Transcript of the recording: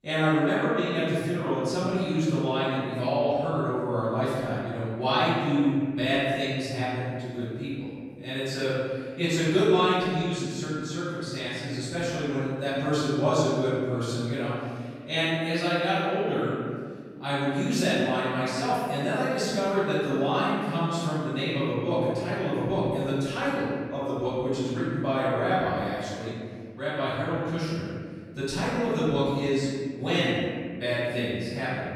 and I remember being at the funeral and somebody used a line that we've all heard over our lifetime, you know, why do bad things happen to good people? And it's a, it's a good line to use in certain circumstances, especially when that person was a good person, you know. And as I got older, I would use that line myself. And then I discovered that the line comes from the name of a book, a title of a book. And the title of the book, which is written by a rabbi, actually, Rabbi Harold Kushner, the title of the book is When bad things happen